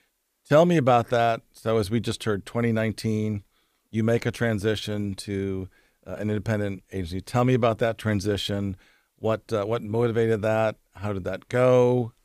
tell me about that. So as we just heard, 2019, you make a transition to uh, an independent agency. Tell me about that transition. What uh, what motivated that? How did that go?